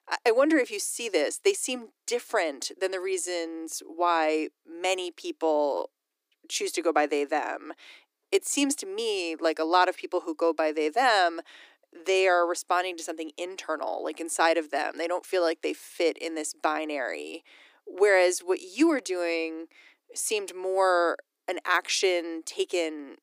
I wonder if you see this they seem different than the reasons why many people choose to go by they them it seems to me like a lot of people who go by they them they are responding to something internal like inside of them they don't feel like they fit in this binary whereas what you are doing seemed more an action taken